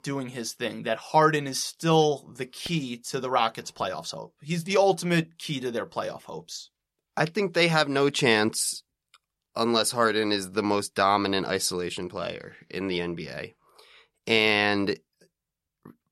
doing his thing, that Harden is still the key to the Rockets' playoff hope. So he's the ultimate key to their playoff hopes. I think they have no chance unless Harden is the most dominant isolation player in the NBA. And